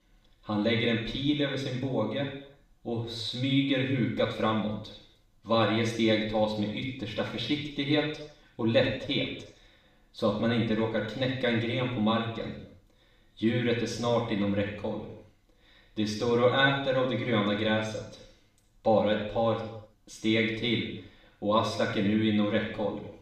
Han lägger en pil över sin båge och smyger hukat framåt. Varje steg tas med yttersta försiktighet och lätthet så att man inte råkar knäcka en gren på marken. Djuret är snart inom räckhåll. Det står och äter av det gröna gräset. Bara ett par steg till och Aslak är nu inom räckhåll.